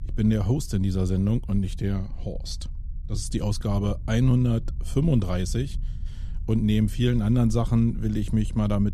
Ich bin der Host in dieser Sendung und nicht der Horst. Das ist die Ausgabe 135 und neben vielen anderen Sachen will ich mich mal